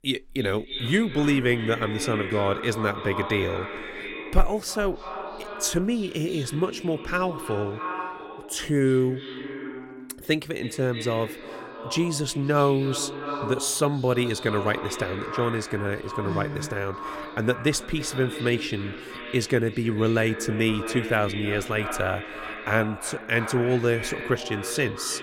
you, you know you believing that i'm the son of god isn't that big a deal but also it, to me it is much more powerful to think of it in terms of jesus knows that somebody is going to write this down. That John is going to is going to mm. write this down, and that this piece of information is going to be relayed to me two thousand years later, and to, and to all the sort of Christians since.